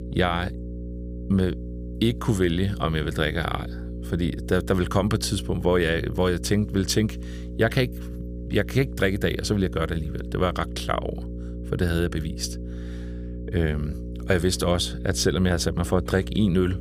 jeg ikke kunne vælge, om jeg vil drikke eller ej. Fordi der, der ville komme på et tidspunkt, hvor jeg, hvor jeg tænkte, ville tænke, jeg kan ikke, jeg kan ikke kan drikke i dag, og så ville jeg gøre det alligevel. Det var jeg ret klar over, for det havde jeg bevist. Øhm, og jeg vidste også, at selvom jeg havde sat mig for at drikke en øl,